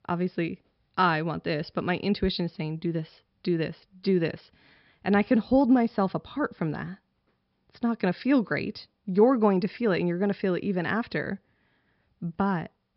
Obviously, I want this, but my intuition is saying, do this, do this, do this. And I can hold myself apart from that. It's not going to feel great. You're going to feel it and you're going to feel it even after. But